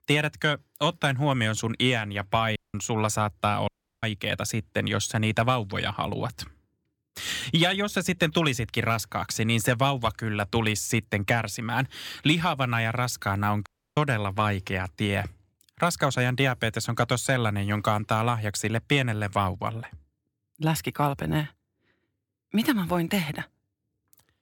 Tiedätkö ottaen huomioon sun iän ja painon, sulla saattaa olla vaikeeta sitten, jos sä niitä vauvoja haluat. Ja jos sä sitten tulisitkin raskaaksi, niin se vauva kyllä tulisi sitten kärsimään. Lihavana ja raskaana on kyllä todella vaikea tie. Raskausajan diabetes on kato sellainen, jonka antaa lahjaksi pienelle vauvalle. Läski kalpenee. Mitä mä voin tehdä?